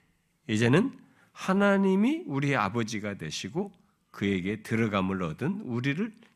이제는 하나님이 우리의 아버지가 되시고 그에게 들어감을 얻은 우리를